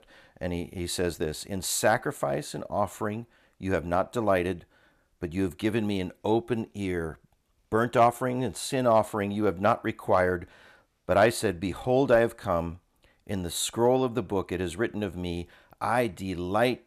And he, he says this In sacrifice and offering, you have not delighted, but you have given me an open ear. Burnt offering and sin offering, you have not required, but I said, Behold, I have come. In the scroll of the book, it is written of me: I delight